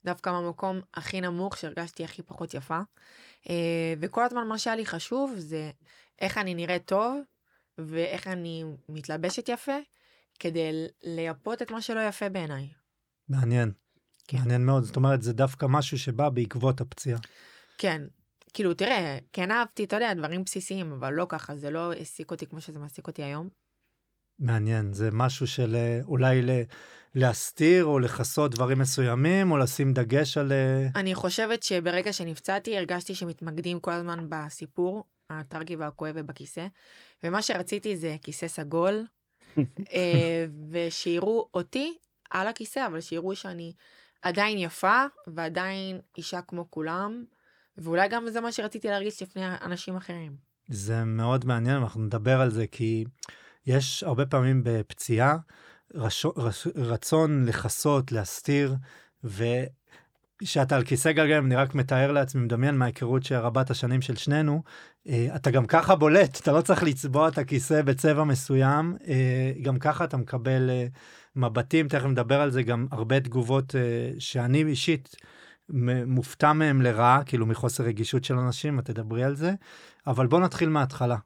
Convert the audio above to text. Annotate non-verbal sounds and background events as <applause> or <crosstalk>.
דווקא במקום הכי נמוך שהרגשתי הכי פחות יפה. וכל הזמן מה שהיה לי חשוב זה איך אני נראית טוב, ואיך אני מתלבשת יפה. כדי לייפות את מה שלא יפה בעיניי. מעניין. כן. מעניין מאוד, זאת אומרת, זה דווקא משהו שבא בעקבות הפציעה. כן. כאילו, תראה, כן אהבתי, אתה יודע, דברים בסיסיים, אבל לא ככה, זה לא העסיק אותי כמו שזה מעסיק אותי היום. מעניין, זה משהו של אולי להסתיר או לכסות דברים מסוימים, או לשים דגש על... אני חושבת שברגע שנפצעתי, הרגשתי שמתמקדים כל הזמן בסיפור, התרגיב הכואב ובכיסא, ומה שרציתי זה כיסא סגול. <laughs> ושיראו אותי על הכיסא, אבל שיראו שאני עדיין יפה ועדיין אישה כמו כולם, ואולי גם זה מה שרציתי להרגיש לפני אנשים אחרים. זה מאוד מעניין, אנחנו נדבר על זה כי יש הרבה פעמים בפציעה רשו, רצון לחסות להסתיר, ו... שאתה על כיסא גלגל, אני רק מתאר לעצמי, מדמיין מההיכרות של רבת השנים של שנינו, אתה גם ככה בולט, אתה לא צריך לצבוע את הכיסא בצבע מסוים. גם ככה אתה מקבל מבטים, תכף נדבר על זה גם הרבה תגובות שאני אישית מופתע מהן לרעה, כאילו מחוסר רגישות של אנשים, את תדברי על זה. אבל בוא נתחיל מההתחלה,